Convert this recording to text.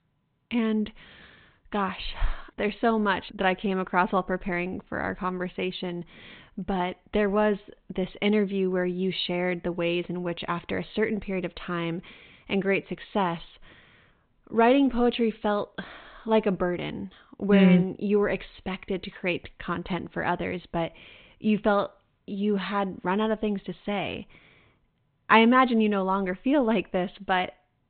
And gosh, there's so much that I came across while preparing for our conversation, but there was this interview where you shared the ways in which, after a certain period of time and great success, writing poetry felt like a burden when mm. you were expected to create content for others, but you felt you had run out of things to say i imagine you no longer feel like this but